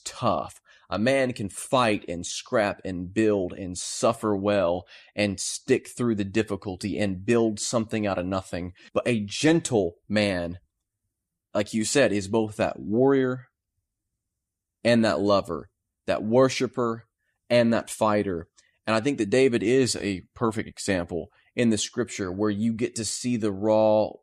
tough. A man can fight and scrap and build and suffer well and stick through the difficulty and build something out of nothing. But a gentle man, like you said, is both that warrior and that lover, that worshiper and that fighter. And I think that David is a perfect example. In the scripture where you get to see the raw mm-hmm.